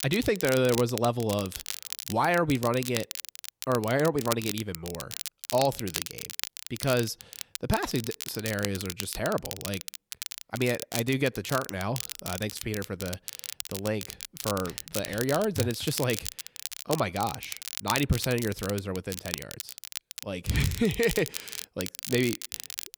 I do think there, there was a level of why are we running it or why are we running it even more all through the game? Because the passing d- scenarios are just terrible. Like, I mean, I, I do get the chart now. Uh, thanks, Peter, for the, the link for the air yards. And it's just like, oh my gosh, 90% of your throws are within 10 yards. Like, like maybe.